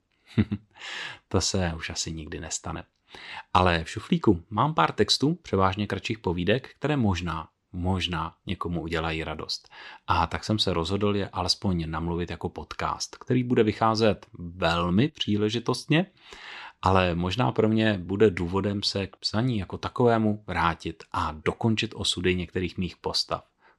to se už asi nikdy nestane. Ale v šuflíku mám pár textů, převážně kratších povídek, které možná, možná někomu udělají radost. A tak jsem se rozhodl je alespoň namluvit jako podcast, který bude vycházet velmi příležitostně, ale možná pro mě bude důvodem se k psaní jako takovému vrátit a dokončit osudy některých mých postav.